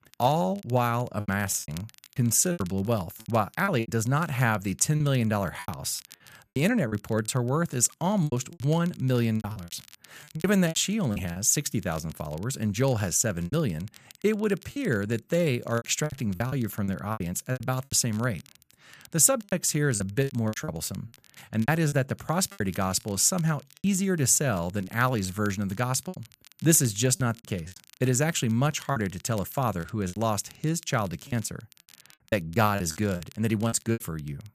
all while amassing considerable wealth. While Allie does not have the $10 million house, the internet reports her worth is almost $1 million. Given that she only has 60,000 followers and Joel has 7 million, it would appear that they are extracting value from their audience at about the same rate. The subtext here is a bit more troublesome, and that is that the prosperity gospel is somehow easier to sell than Ali's version of the gospel. This is just not the case. It is actually much harder to tell a father who has lost his child to cancer that God is good and that he wants good for you